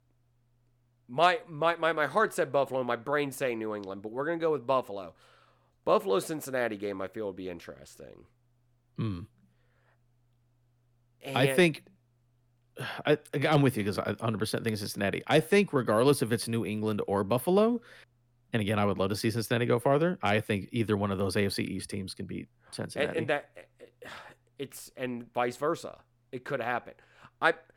My my, my, my heart said Buffalo, and my brain say New England, but we're going to go with Buffalo. Buffalo Cincinnati game, I feel would be interesting. Mm. I think, I, I'm with you because I 100% think Cincinnati. I think, regardless if it's New England or Buffalo, and again, I would love to see Cincinnati go farther, I think either one of those AFC East teams can beat Cincinnati. And, and that. It's and vice versa, it could happen. I